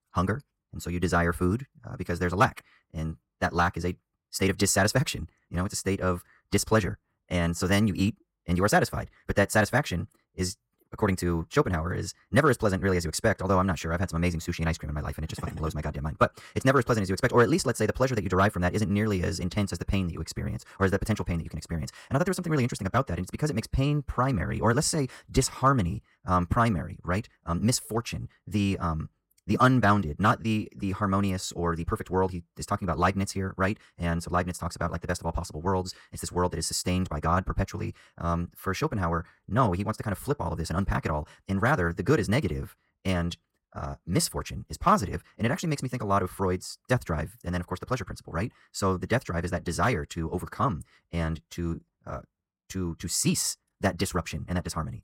hunger and so you desire food uh, because there's a lack and that lack is a state of dissatisfaction, you know it's a state of displeasure. And so then you eat and you are satisfied. But that satisfaction is, according to Schopenhauer, is. Never as pleasant, really, as you expect, although I'm not sure. I've had some amazing sushi and ice cream in my life, and it just fucking blows my goddamn mind. But it's never as pleasant as you expect, or at least, let's say, the pleasure that you derive from that isn't nearly as intense as the pain that you experience, or as the potential pain that you can experience. And I thought there was something really interesting about that, and it's because it makes pain primary, or let's say, disharmony um, primary, right? Um, misfortune, the. Um, the unbounded, not the the harmonious or the perfect world. He is talking about Leibniz here, right? And so Leibniz talks about like the best of all possible worlds. It's this world that is sustained by God perpetually. Um, for Schopenhauer, no, he wants to kind of flip all of this and unpack it all. And rather, the good is negative, and uh, misfortune is positive. And it actually makes me think a lot of Freud's death drive and then of course the pleasure principle right so the death drive is that desire to overcome and to uh, to to cease that disruption and that disharmony